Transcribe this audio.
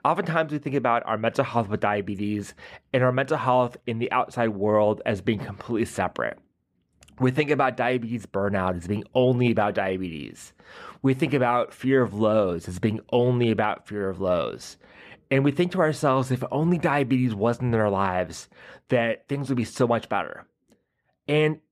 Oftentimes, we think about our mental health with diabetes and our mental health in the outside world as being completely separate. We think about diabetes burnout as being only about diabetes. We think about fear of lows as being only about fear of lows. And we think to ourselves, if only diabetes wasn't in our lives, that things would be so much better. And